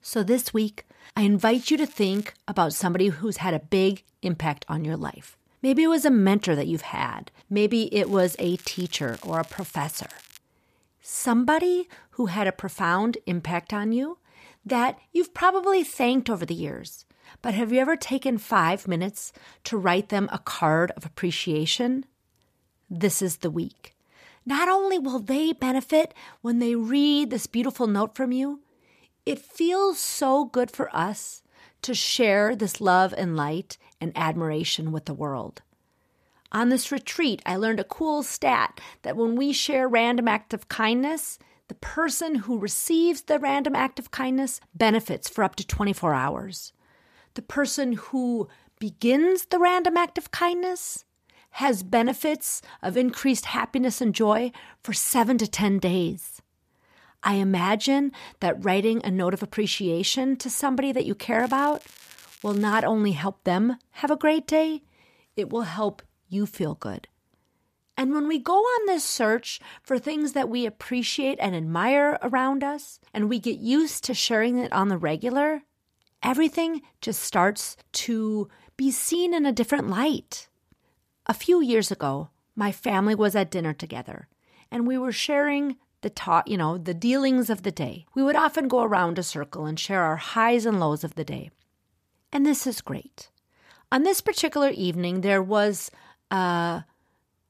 So, this week, I invite you to think about somebody who's had a big impact on your life. Maybe it was a mentor that you've had, maybe it was a teacher or a professor. Somebody who had a profound impact on you that you've probably thanked over the years. But have you ever taken five minutes to write them a card of appreciation? This is the week. Not only will they benefit when they read this beautiful note from you, it feels so good for us to share this love and light and admiration with the world. On this retreat I learned a cool stat that when we share random act of kindness, the person who receives the random act of kindness benefits for up to 24 hours. The person who begins the random act of kindness has benefits of increased happiness and joy for seven to 10 days. I imagine that writing a note of appreciation to somebody that you care about will not only help them have a great day, it will help you feel good. And when we go on this search for things that we appreciate and admire around us, and we get used to sharing it on the regular, everything just starts to be seen in a different light. A few years ago, my family was at dinner together, and we were sharing the talk, you know the dealings of the day. We would often go around a circle and share our highs and lows of the day. And this is great. On this particular evening, there was a